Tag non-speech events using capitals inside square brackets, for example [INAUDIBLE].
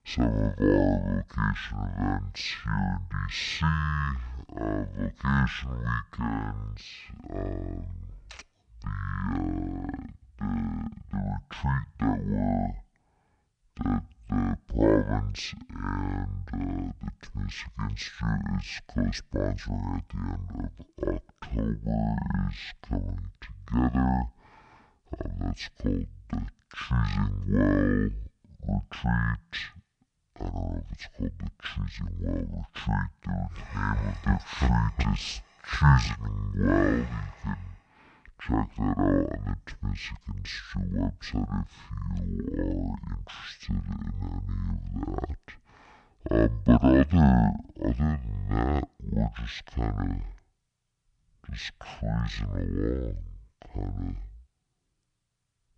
some of our vocation events here in DC. Uh, vocation weekends. Um, the uh, the the retreat that we're that the province and uh, the Thomistic Institute is co sponsoring at the end of October is coming together. Um, that's called the Choosing Well Retreat. I don't know if it's called the Choosing Well Retreat. The name of the retreat is [LAUGHS] Choosing Well. You can check that out on the Thomistic Institute website if you are interested in any of that. Um, but other other than that, we're just kind of just cruising along, kind of